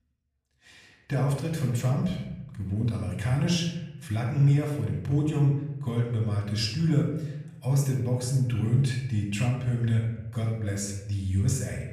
Der Auftritt von Trump, gewohnt amerikanisch, Flaggenmeer vor dem Podium, golden bemalte Stühle, aus den Boxen dröhnt die Trump-Hymne God bless the USA.